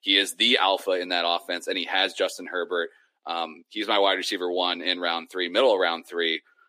He is the alpha in that offense, and he has Justin Herbert. Um, he's my wide receiver one in round three, middle of round three,